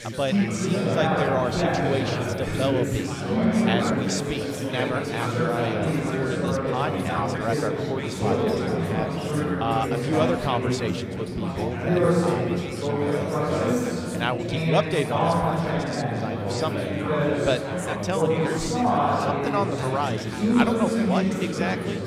but it seems like there are situations developing as we speak. Even after I recorded this podcast, or after I record this podcast, I'm going to have. Uh, a few other conversations with people that I presume are in the know, and I will keep you updated on this podcast as soon as I know something. But I'm telling you, there's something on the horizon here. I don't know what exactly,